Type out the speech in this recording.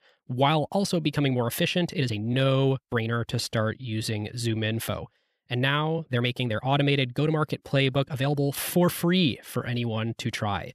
while also becoming more efficient, it is a no-brainer to start using ZoomInfo, and now they're making their automated go-to-market playbook available for free for anyone to try.